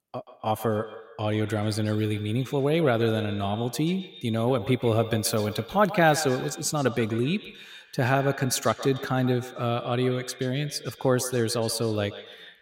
offer audio dramas in a really meaningful way, rather than a novelty, you know, and people have been so into podcasts. So it was, it's not a big leap to have a constructed kind of uh, audio experience. Of course, there's also like